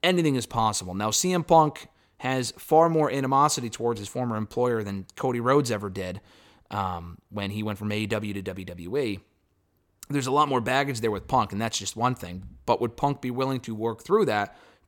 Anything is possible. Now, CM Punk has far more animosity towards his former employer than Cody Rhodes ever did um, when he went from AEW to WWE. There's a lot more baggage there with Punk, and that's just one thing. But would Punk be willing to work through that